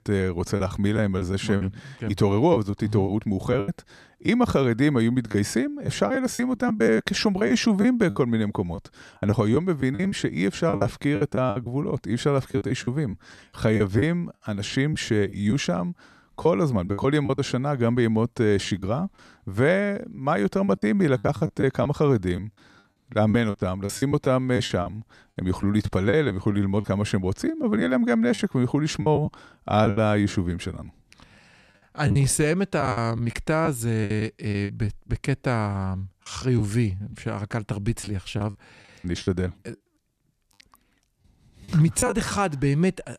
uh, רוצה להחמיא להם על זה שהם okay. okay. התעוררו, okay. אבל okay. התעוררו, okay. זאת התעוררות okay. מאוחרת, אם החרדים היו מתגייסים, אפשר היה לשים אותם ב- כשומרי יישובים בכל מיני מקומות. אנחנו היום מבינים שאי אפשר להפקיר את הגבולות, אי אפשר להפקיר את היישובים. חייבים אנשים שיהיו שם. כל הזמן, בכל ימות השנה, גם בימות uh, שגרה. ומה יותר מתאים מלקחת uh, כמה חרדים, לאמן אותם, לשים אותם uh, שם. הם יוכלו להתפלל, הם יוכלו ללמוד כמה שהם רוצים, אבל יהיה להם גם נשק והם יוכלו לשמור על היישובים שלנו. אני אסיים את המקטע הזה אה, בקטע חיובי, אפשר רק תרביץ לי עכשיו. אני אשתדל. מצד אחד, באמת,